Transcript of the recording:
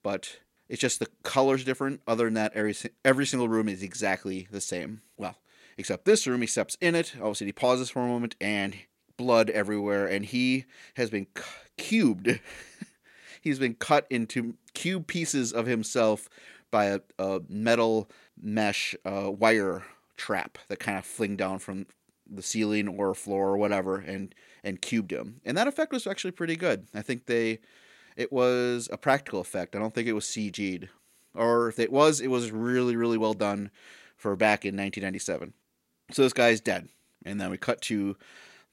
But it's just the colors different. Other than that, every, every single room is exactly the same. Well, Except this room, he steps in it. Obviously, he pauses for a moment, and blood everywhere. And he has been cu- cubed. He's been cut into cube pieces of himself by a, a metal mesh uh, wire trap that kind of fling down from the ceiling or floor or whatever, and and cubed him. And that effect was actually pretty good. I think they, it was a practical effect. I don't think it was CG'd. Or if it was, it was really really well done for back in 1997. So, this guy's dead. And then we cut to